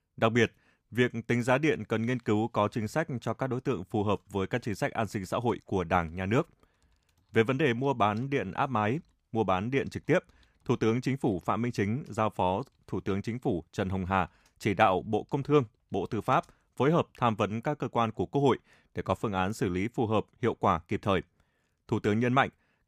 đặc biệt việc tính giá điện cần nghiên cứu có chính sách cho các đối tượng phù hợp với các chính sách an sinh xã hội của đảng nhà nước về vấn đề mua bán điện áp mái, mua bán điện trực tiếp, Thủ tướng Chính phủ Phạm Minh Chính giao Phó Thủ tướng Chính phủ Trần Hồng Hà chỉ đạo Bộ Công Thương, Bộ Tư pháp phối hợp tham vấn các cơ quan của Quốc hội để có phương án xử lý phù hợp, hiệu quả kịp thời. Thủ tướng nhấn mạnh,